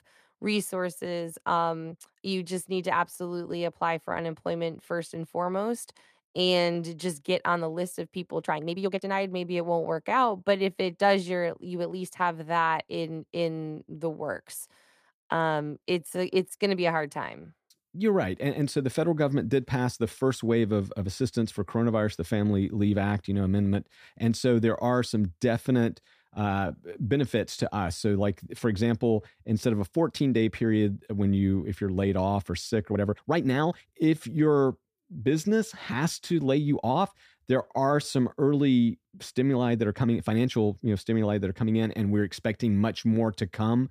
resources, um, you just need to absolutely apply for unemployment first and foremost, and just get on the list of people trying. Maybe you'll get denied, maybe it won't work out, but if it does, you're, you at least have that in, in the works. Um, it's, a, it's going to be a hard time you're right and, and so the federal government did pass the first wave of, of assistance for coronavirus the family leave act you know amendment and so there are some definite uh, benefits to us so like for example instead of a 14 day period when you if you're laid off or sick or whatever right now if you're business has to lay you off there are some early stimuli that are coming financial you know, stimuli that are coming in and we're expecting much more to come